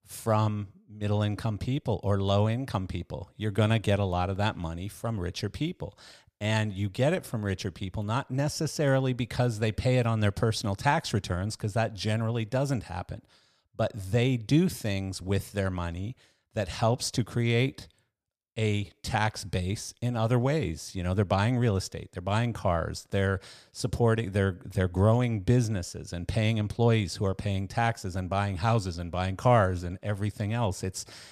from middle income people or low income people. You're going to get a lot of that money from richer people. And you get it from richer people, not necessarily because they pay it on their personal tax returns, because that generally doesn't happen, but they do things with their money that helps to create. A tax base in other ways. You know, they're buying real estate, they're buying cars, they're supporting, they're they're growing businesses and paying employees who are paying taxes and buying houses and buying cars and everything else. It's